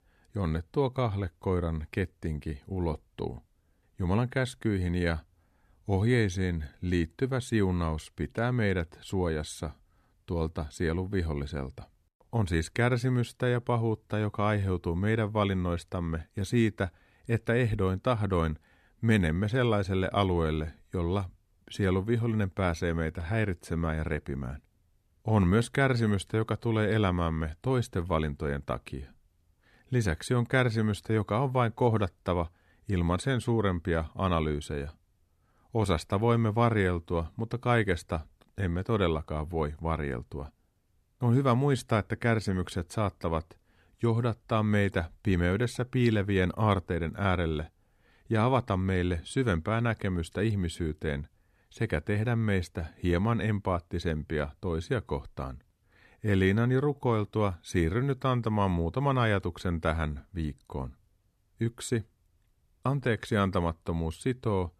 jonne tuo kahlekoiran kettinki ulottuu. Jumalan käskyihin ja... Ohjeisiin liittyvä siunaus pitää meidät suojassa tuolta sielun viholliselta. On siis kärsimystä ja pahuutta, joka aiheutuu meidän valinnoistamme ja siitä, että ehdoin tahdoin menemme sellaiselle alueelle, jolla sielun vihollinen pääsee meitä häiritsemään ja repimään. On myös kärsimystä, joka tulee elämämme toisten valintojen takia. Lisäksi on kärsimystä, joka on vain kohdattava ilman sen suurempia analyysejä. Osasta voimme varjeltua, mutta kaikesta emme todellakaan voi varjeltua. On hyvä muistaa, että kärsimykset saattavat johdattaa meitä pimeydessä piilevien aarteiden äärelle ja avata meille syvempää näkemystä ihmisyyteen sekä tehdä meistä hieman empaattisempia toisia kohtaan. Elinani rukoiltua siirryn nyt antamaan muutaman ajatuksen tähän viikkoon. 1. Anteeksi antamattomuus sitoo.